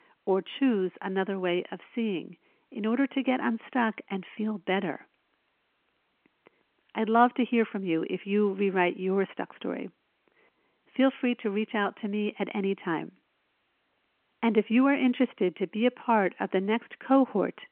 or choose another way of seeing in order to get unstuck and feel better. I'd love to hear from you if you rewrite your stuck story. Feel free to reach out to me at any time. And if you are interested to be a part of the next cohort